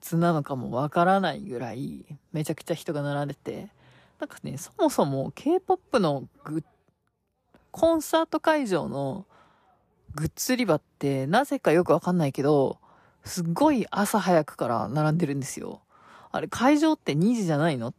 ズなのかもわからないぐらい、めちゃくちゃ人が並んでて、なんかね、そもそも K-POP のグッ、コンサート会場のグッズリバってなぜかよくわかんないけど、すっごい朝早くから並んでるんですよ。あれ、会場って2時じゃないの